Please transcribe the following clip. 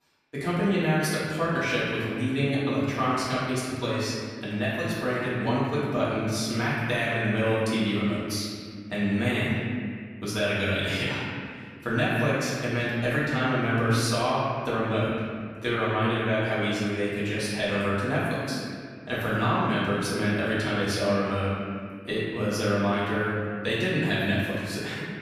the company announced a partnership with leading electronics companies to place a Netflix branded one click button smack dab in the middle of TV remotes. And man, was that a good idea. For Netflix, it meant every time a member saw the remote, they were reminded about how easily they could just head over to Netflix. And for non members, it meant every time they saw a remote, it was a reminder they didn't have Netflix,